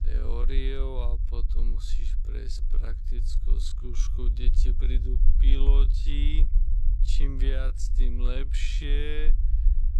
teóriou a potom musíš prejsť praktickou skúšku, kde ti prídu piloti, čím viac, tým lepšie,